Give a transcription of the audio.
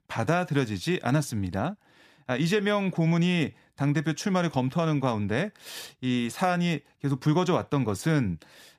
받아들여지지 않았습니다. 이재명 고문이 당 대표 출마를 검토하는 가운데 이 사안이 계속 불거져 왔던 것은